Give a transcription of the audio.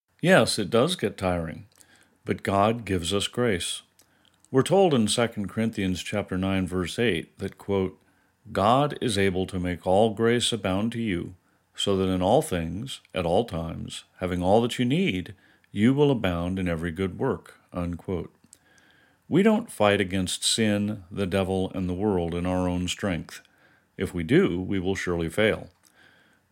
yes, it does get tiring, but God gives us grace. We're told in second Corinthians chapter nine, verse eight that quote, God is able to make all grace abound to you, so that in all things at all times, having all that you need, you will abound in every good work. Unquote. We don't fight against sin, the devil, and the world in our own strength. If we do, we will surely fail.